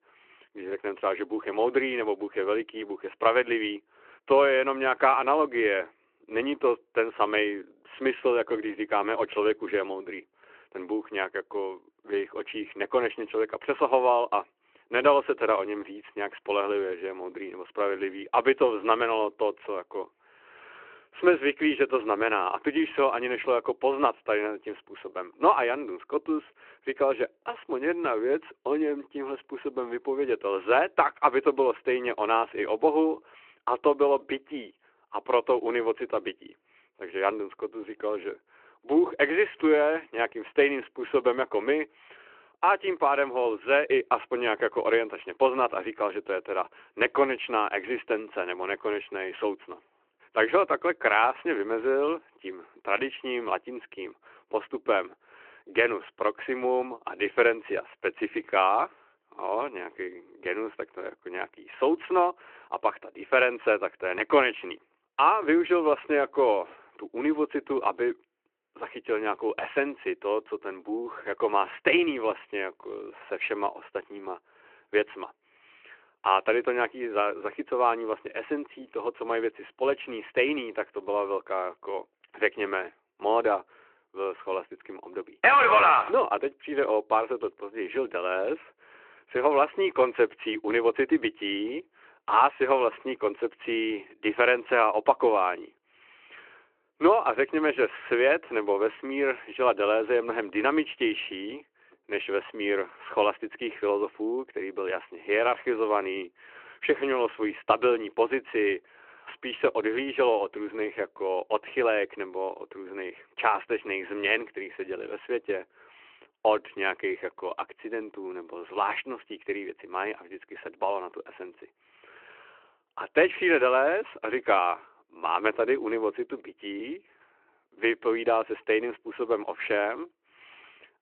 Když řekneme třeba, že Bůh je moudrý, nebo Bůh je veliký, Bůh je spravedlivý, to je jenom nějaká analogie. Není to ten samý smysl, jako když říkáme o člověku, že je moudrý ten Bůh nějak jako v jejich očích nekonečně člověka přesahoval a nedalo se teda o něm říct nějak spolehlivě, že je moudrý nebo spravedlivý, aby to znamenalo to, co jako jsme zvyklí, že to znamená. A tudíž se ho ani nešlo jako poznat tady tím způsobem. No a Jan Dun říkal, že aspoň jedna věc o něm tímhle způsobem vypovědět lze, tak aby to bylo stejně o nás i o Bohu, a to bylo bytí a proto univocita bytí. Takže Jan Dun říkal, že Bůh existuje nějakým stejným způsobem jako my a tím pádem ho lze i aspoň nějak jako orientačně poznat a říkal, že to je teda nekonečná existence nebo nekonečný soucno. Takže ho takhle krásně vymezil tím tradičním latinským postupem genus proximum a diferencia specifica. O, nějaký genus, tak to je jako nějaký soucno a pak ta diference, tak to je nekonečný. A využil vlastně jako tu univocitu, aby zachytil nějakou esenci to, co ten Bůh jako má stejný vlastně jako se všema ostatníma věcma. A tady to nějaké za- zachycování vlastně esencí toho, co mají věci společný, stejný, tak to byla velká, jako, řekněme, móda v scholastickém období. No a teď přijde o pár set let později Žil Deleuze s jeho vlastní koncepcí univocity bytí a s jeho vlastní koncepcí diference a opakování. No a řekněme, že svět nebo vesmír Žila Deleuze je mnohem dynamičtější než vesmír scholastických filozofů, který byl jasně hierarchizovaný, všechno mělo svoji stabilní pozici, spíš se odhlíželo od různých jako odchylek nebo od různých částečných změn, které se děly ve světě, od nějakých jako akcidentů nebo zvláštností, které věci mají a vždycky se dbalo na tu esenci. A teď přijde Deleuze a říká, máme tady univocitu bytí, vypovídá se stejným způsobem o všem,